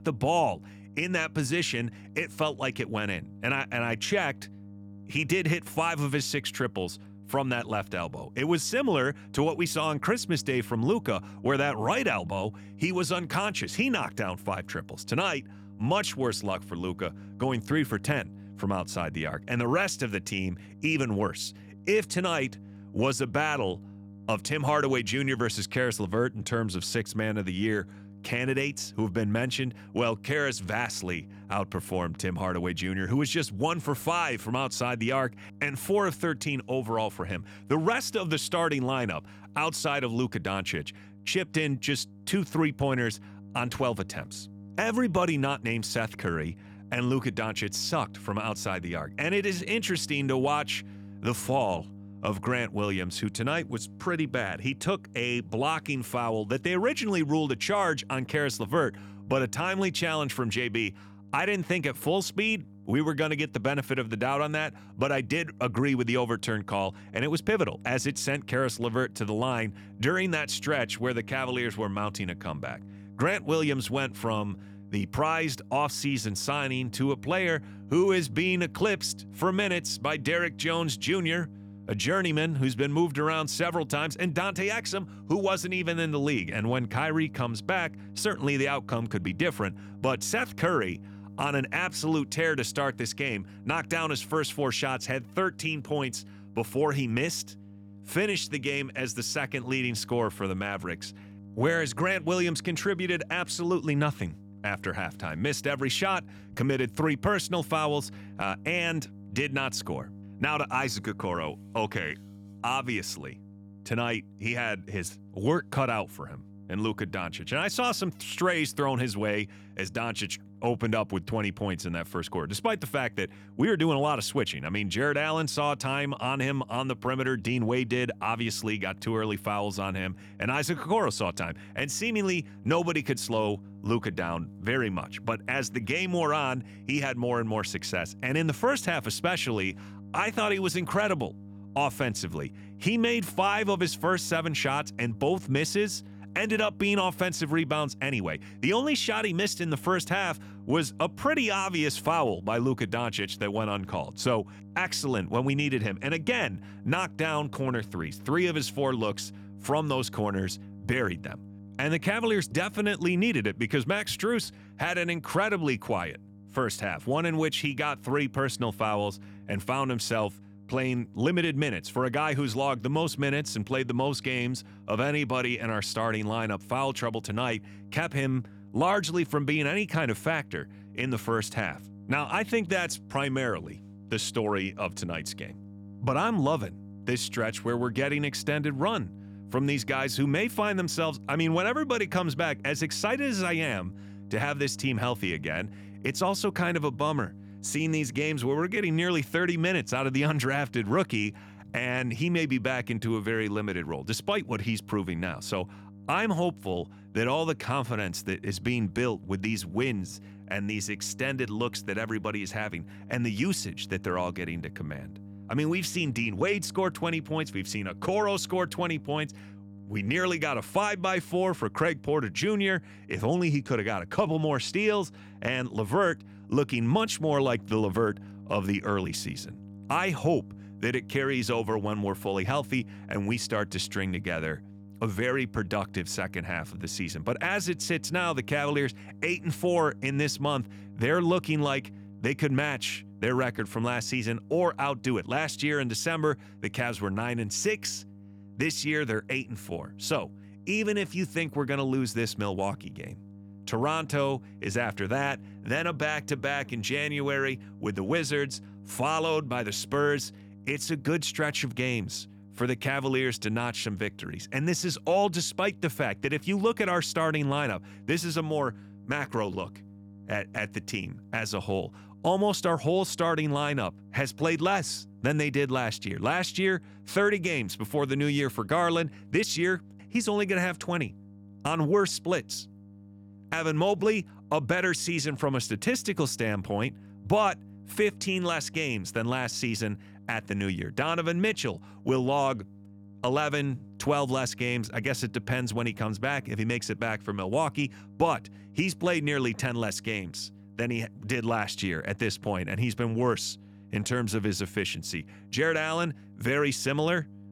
the ball in that position, it felt like it went in. And I and I checked, he did hit five of his six triples from that left elbow. It was similar to what we saw on Christmas Day from Luca, where that right elbow he was unconscious. He knocked down five triples. Tonight, much worse luck for Luca, going three for ten from outside the arc. And the rest of the team, even worse. If tonight was a battle of Tim Hardaway Jr. versus Karis Levert in terms of six man of the year candidates who have been mentioned. Well, Karis vastly outperformed Tim Hardaway Jr., who was just one for five from outside the arc and four of thirteen overall for him. The rest of the starting lineup, outside of Luka Doncic, chipped in just two three-pointers on 12 attempts. Everybody not named Seth Curry and Luka Doncic sucked from outside the arc. And it is interesting to watch the fall. Of Grant Williams, who tonight was pretty bad. He took a blocking foul that they originally ruled a charge on Karis Levert, but a timely challenge from JB. I didn't think at full speed we were gonna get the benefit of the doubt on that, but I did agree with the overturn call and it was pivotal as it sent Karis Levert to the line during that stretch where the Cavaliers were mounting a comeback. Grant Williams went from the prized offseason signing to a player who is being eclipsed for minutes by Derek Jones Jr. A journeyman who's been moved around several times, and Dante Exam, who wasn't even in the league. And when Kyrie comes back, certainly the outcome could be different. But Seth Curry, on an absolute tear to start this game, knocked down his first four shots, had 13 points before he missed, finished the game as the second leading scorer for the Mavericks. Whereas Grant Williams contributed absolutely nothing after halftime, missed every shot, committed three personal fouls, uh, and did not score. Now to Isaac Okoro. Okay, obviously tonight he had his work cut out for him, and Luka Doncic. And I saw some strays thrown his way as Doncic opened up with 20 points in that first quarter. Despite the fact that we were doing a lot of switching, I mean Jared Allen saw time on him on the perimeter. Dean Wade did obviously got two early fouls on him, and Isaac Okoro saw time. And seemingly nobody could slow Luka down very much. But as the game wore on, he had more and more success, and in the first half especially. I thought he was incredible offensively. He made five of his first seven shots, and both misses ended up being offensive rebounds anyway. The only shot he missed in the first half was a pretty obvious foul by Luka Doncic that went uncalled. So, excellent when we needed him. And again, knocked down corner threes. Three of his four looks from those corners buried them. And the Cavaliers definitely needed it because Max Struess had an incredibly quiet. First half, one in which he got three personal fouls and found himself playing limited minutes for a guy who's logged the most minutes and played the most games of anybody in our starting lineup. Foul trouble tonight kept him largely from being any kind of factor in the first half. Now, I think that's primarily the story of tonight's game, but I'm loving this stretch where we're getting extended run from these guys who may find themselves. I mean, when everybody comes back, as excited as I am. To have this team healthy again. It's also kind of a bummer seeing these games where we're getting nearly 30 minutes out of the undrafted rookie and he may be back into a very limited role, despite what he's proving now. So I'm hopeful that all the confidence that is being built with these wins and these extended looks that everybody is having and the usage that they're all getting to command. I mean, we've seen Dean Wade score 20 points, we've seen Okoro score 20 points. We nearly got a five by four for Craig Porter Jr., if only he could have got a couple more steals. And LeVert looking much more like the LeVert of the early season. I hope that it carries over when we're fully healthy and we start to string together a very productive second half of the season. But as it sits now, the Cavaliers, eight and four in this month, they're looking like they could match their record from last season or outdo it. Last year in December, the Cavs were nine and six. This year they're eight and four. So even if you think we're gonna lose this Milwaukee game, Toronto is after that, then a back-to-back in January with the Wizards, followed by the Spurs, it's a good stretch of games for the Cavaliers to notch some victories. And this is all despite the fact that if you look at our starting lineup, this is a more macro look at, at the team as a whole. Almost our whole starting lineup has played less than they did last year. Last year, 30 games before the new year for Garland. This year, he's only going to have 20 on worse splits. Evan Mobley, a better season from a statistical standpoint, but 15 less games than last season at the new year. Donovan Mitchell will log 11, 12 less games. I guess it depends when he comes back, if he makes it back for Milwaukee, but he's played nearly 10 less games than he did last year at this point and he's been worse in terms of his efficiency. Jared Allen very similar,